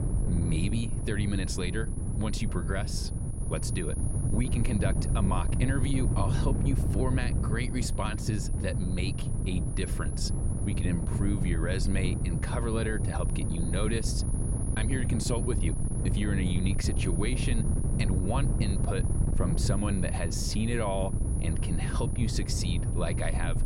maybe 30 minutes later? Once you progress, let's do it. We can conduct a mock interview. I'll help you format great responses that make a difference. We can improve your resume and cover letter to help get you noticed. I'm here to consult with you. If you're in a unique situation and want input from someone that has seen it all and can help you succeed, like I have